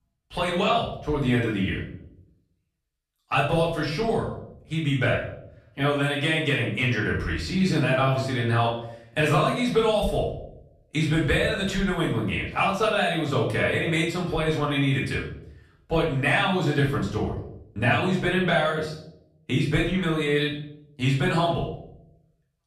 played well toward the end of the year i thought for sure he'd be better you know, then again, getting injured in preseason, that obviously didn't help. And it's not like he's been awful. He's been bad in the two New England games. Outside of that, he was okay, and he made some plays when he needed to. But now is a different story. Now he's been embarrassed. He's been humiliated. He's been humbled.